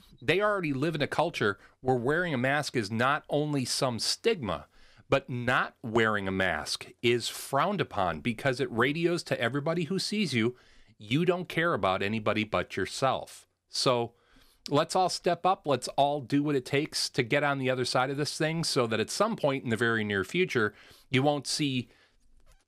they already live in a culture where wearing a mask is not only some stigma, but not wearing a mask is frowned upon because it radios to everybody who sees you. You don't care about anybody but yourself. So let's all step up. Let's all do what it takes to get on the other side of this thing so that at some point in the very near future, you won't see